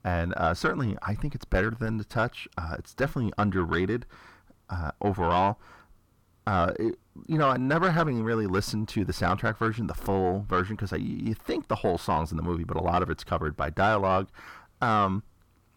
And uh, certainly, I think it's better than The Touch. Uh, it's definitely underrated uh overall uh it, you know I never having really listened to the soundtrack version the full version cuz you think the whole songs in the movie but a lot of it's covered by dialogue um